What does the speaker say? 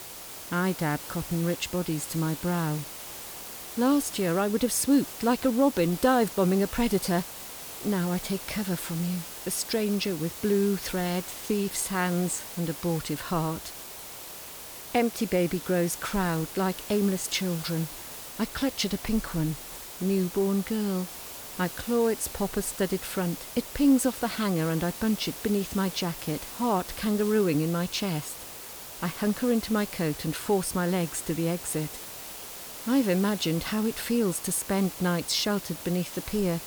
I dab cotton rich bodies to my brow. Last year I would have swooped like a robin dive bombing a predator. Now I take cover from you, the stranger with blue thread, thief's hands, and abortive heart. Empty baby grows crowd like aimless children. I clutch at a pink one, newborn girl. I claw its popper studded front; it pings off the hanger, and I bunch it beneath my jacket, heart kangarooing in my chest; I hunker into my coat and force my legs to the exit. I've imagined how it feels to spend nights sheltered beneath the pier,